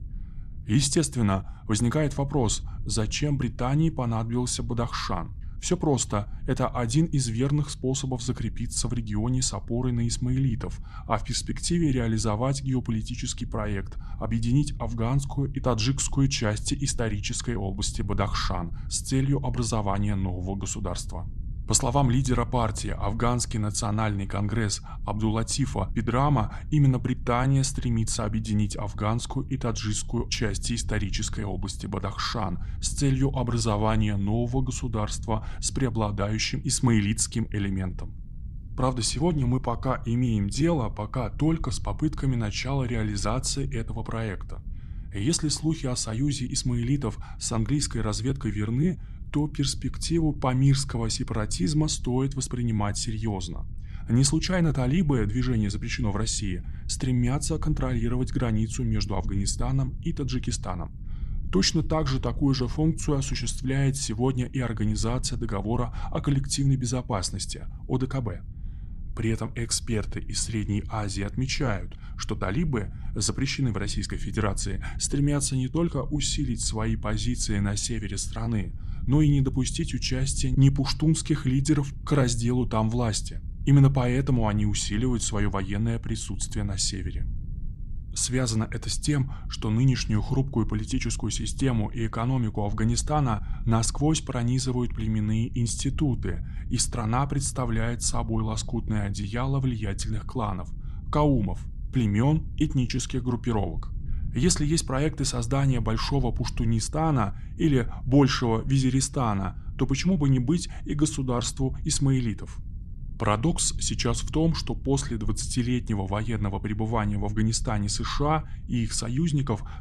Естественно, возникает вопрос, зачем Британии понадобился Бадахшан, все просто, это один из верных способов закрепиться в регионе с опорой на исмаилитов, а в перспективе реализовать геополитический проект, объединить афганскую и таджикскую части исторической области Бадахшан с целью образования нового государства. По словам лидера партии, Афганский национальный конгресс Абдулатифа Пидрама, именно Британия стремится объединить афганскую и таджистскую части исторической области Бадахшан с целью образования нового государства с преобладающим исмаилитским элементом. Правда, сегодня мы пока имеем дело, пока только с попытками начала реализации этого проекта. Если слухи о союзе исмаилитов с английской разведкой верны, то перспективу памирского сепаратизма стоит воспринимать серьезно. Не случайно талибы, движение запрещено в России, стремятся контролировать границу между Афганистаном и Таджикистаном. Точно так же такую же функцию осуществляет сегодня и организация договора о коллективной безопасности ОДКБ. При этом эксперты из Средней Азии отмечают, что талибы, запрещены в Российской Федерации, стремятся не только усилить свои позиции на севере страны, но и не допустить участия пуштумских лидеров к разделу там власти. Именно поэтому они усиливают свое военное присутствие на севере. Связано это с тем, что нынешнюю хрупкую политическую систему и экономику Афганистана насквозь пронизывают племенные институты, и страна представляет собой лоскутное одеяло влиятельных кланов, каумов, племен, этнических группировок. Если есть проекты создания Большого Пуштунистана или Большего Визеристана, то почему бы не быть и государству Исмаилитов? Парадокс сейчас в том, что после 20-летнего военного пребывания в Афганистане США и их союзников